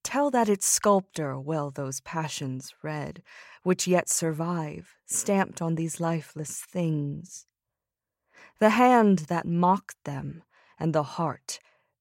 tell that its sculptor well those passions read, which yet survive stamped on these lifeless things the hand that mocked them, and the heart